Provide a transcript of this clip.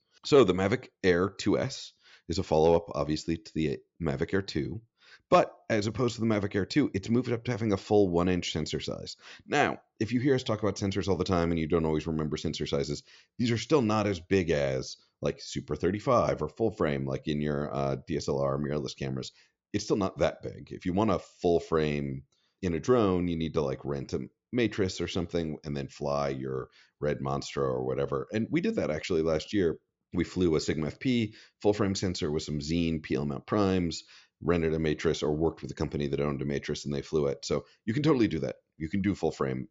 So, the Mavic Air 2S is a follow up, obviously, to the Mavic Air 2. But as opposed to the Mavic Air 2, it's moved up to having a full one inch sensor size. Now, if you hear us talk about sensors all the time and you don't always remember sensor sizes, these are still not as big as like Super 35 or full frame, like in your uh, DSLR or mirrorless cameras. It's still not that big. If you want a full frame, in a drone, you need to like rent a matrix or something and then fly your red Monstro or whatever. And we did that actually last year, we flew a Sigma FP full frame sensor with some zine PL mount primes, rented a matrix or worked with a company that owned a matrix and they flew it. So you can totally do that. You can do full frame